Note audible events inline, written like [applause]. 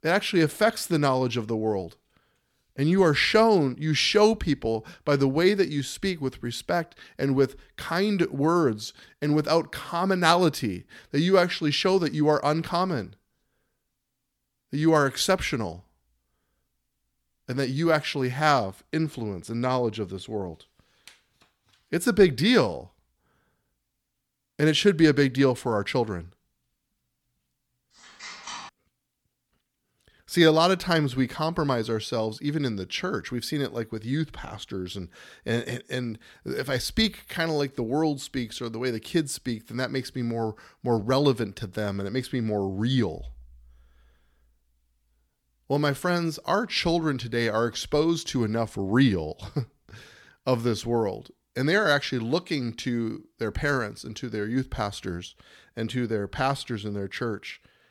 it actually affects the knowledge of the world. And you are shown, you show people by the way that you speak with respect and with kind words and without commonality that you actually show that you are uncommon, that you are exceptional. And that you actually have influence and knowledge of this world. It's a big deal. And it should be a big deal for our children. See, a lot of times we compromise ourselves, even in the church. We've seen it like with youth pastors. And, and, and if I speak kind of like the world speaks or the way the kids speak, then that makes me more, more relevant to them and it makes me more real. Well, my friends, our children today are exposed to enough real [laughs] of this world. And they are actually looking to their parents and to their youth pastors and to their pastors in their church